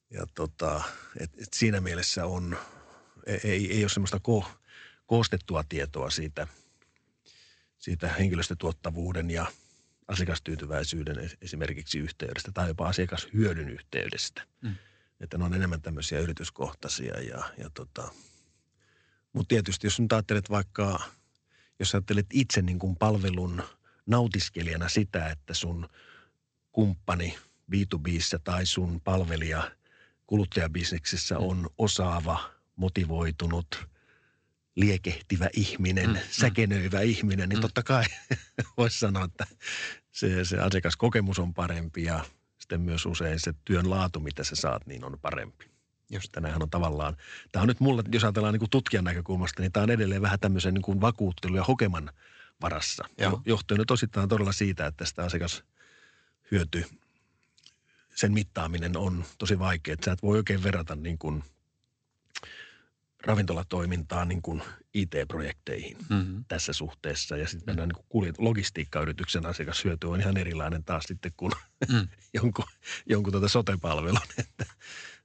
Ja tota, että et siinä mielessä on, ei, ei, ei ole sellaista ko, koostettua tietoa siitä siitä henkilöstötuottavuuden ja asiakastyytyväisyyden esimerkiksi yhteydestä tai jopa asiakashyödyn yhteydestä. Mm. Että ne on enemmän tämmöisiä yrityskohtaisia. Ja, ja tota. Mutta tietysti, jos nyt ajattelet vaikka, jos ajattelet itse niin kuin palvelun nautiskelijana sitä, että sun kumppani b 2 tai sun palvelija kuluttajabisneksissä on osaava, motivoitunut – liekehtivä ihminen, hmm, säkenöivä hmm. ihminen, niin hmm. totta kai voisi sanoa, että se, se, asiakaskokemus on parempi ja sitten myös usein se työn laatu, mitä sä saat, niin on parempi. Just. on tavallaan, tämä on nyt mulle, jos ajatellaan niin tutkijan näkökulmasta, niin tämä on edelleen vähän tämmöisen niin vakuutteluja ja hokeman varassa. Joo. Johtuen nyt osittain todella siitä, että sitä asiakas hyöty, sen mittaaminen on tosi vaikea, että sä et voi oikein verrata niin kuin, ravintolatoimintaan niin kuin IT-projekteihin mm-hmm. tässä suhteessa. Ja sitten mm-hmm. nämä, niin kuin logistiikka-yrityksen asiakashyöty on ihan erilainen taas sitten kuin mm. jonkun, jonkun tuota sote-palvelun, että